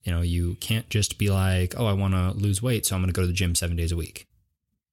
You know, you can't just be like, oh, I want to lose weight, so I'm going to go to the gym seven days a week.